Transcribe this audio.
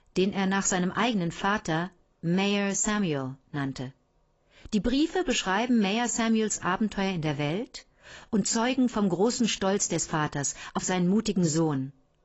den er nach seinem eigenen Vater. Mayor Samuel nannte. Die Briefe beschreiben Mayor Samuels Abenteuer in der Welt und zeugen vom großen Stolz des Vaters auf seinen mutigen Sohn.